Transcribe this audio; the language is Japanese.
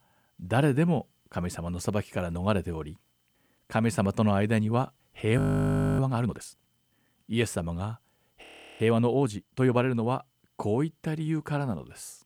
誰でも神様の裁きから逃れており神様との間には平和があるのです。イエス様が平和の王子と呼ばれるのは、こういった理由からなのです。